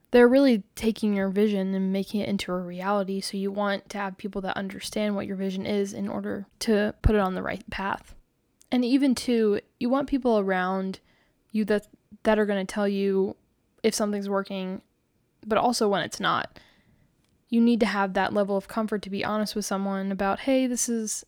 They're really taking your vision and making it into a reality, so you want to have people that understand what your vision is in order to put it on the right path, and even too, you want people around you that that are going to tell you if something's working but also when it's not you need to have that level of comfort to be honest with someone about hey this is